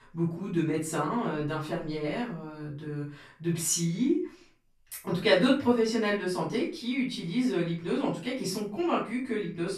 beaucoup de médecins, d'infirmières, de, de psy. En tout cas, d'autres professionnels de santé qui utilisent l'hypnose, ou en tout cas qui sont convaincus que l'hypnose